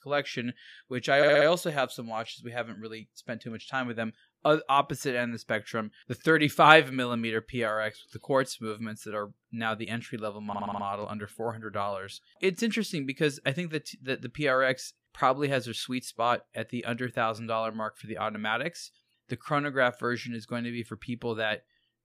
collection which i also have some watches we haven't really spent too much time with them Opposite end of the spectrum, the thirty-five millimeter PRX with the quartz movements that are now the entry-level model under four hundred dollars. It's interesting because I think that that the PRX probably has a sweet spot at the under thousand dollar mark for the automatics. The chronograph version is going to be for people that